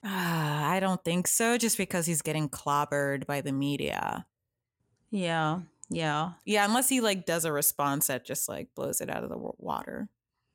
Uh, I don't think so, just because he's getting clobbered by the media. Yeah. Yeah. Yeah, unless he like does a response that just like blows it out of the water.